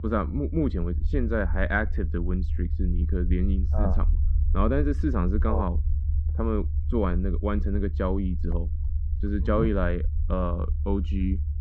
不是啊，目目前为止，现在还 Active 的 Win s t r e a k 是尼克连赢四场嘛、啊？然后，但是四场是刚好他们做完那个、哦、完成那个交易之后，就是交易来。嗯呃，O